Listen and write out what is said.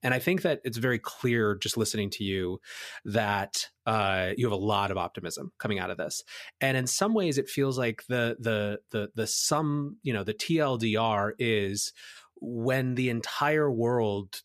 and i think that it's very clear just listening to you that uh you have a lot of optimism coming out of this and in some ways it feels like the the the the sum you know the tldr is when the entire world